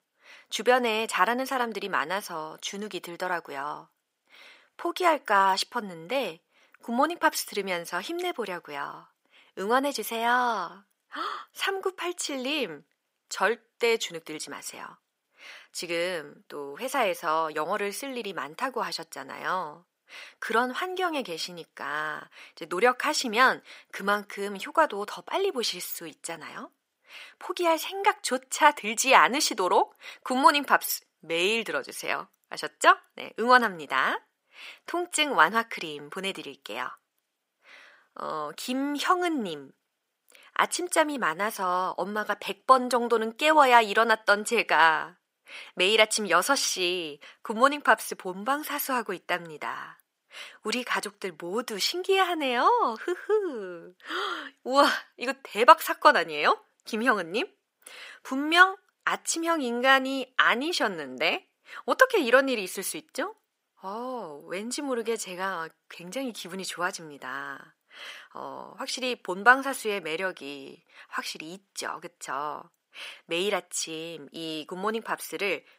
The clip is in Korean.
주변에 잘하는 사람들이 많아서 주눅이 들더라고요. 포기할까 싶었는데 굿모닝팝스 들으면서 힘내보려고요. 응원해주세요. 어, 3987님 절대 주눅들지 마세요. 지금 또 회사에서 영어를 쓸 일이 많다고 하셨잖아요. 그런 환경에 계시니까 이제 노력하시면 그만큼 효과도 더 빨리 보실 수 있잖아요. 포기할 생각조차 들지 않으시도록 굿모닝팝스 매일 들어주세요. 아셨죠? 네, 응원합니다. 통증 완화크림 보내드릴게요. 어, 김형은님 아침잠이 많아서 엄마가 100번 정도는 깨워야 일어났던 제가 매일 아침 6시 굿모닝 팝스 본방 사수하고 있답니다. 우리 가족들 모두 신기해하네요. 흐흐. 우와, 이거 대박 사건 아니에요? 김형은 님. 분명 아침형 인간이 아니셨는데 어떻게 이런 일이 있을 수 있죠? 어, 왠지 모르게 제가 굉장히 기분이 좋아집니다. 어, 확실히 본방 사수의 매력이 확실히 있죠. 그렇죠? 매일 아침 이 굿모닝 팝스를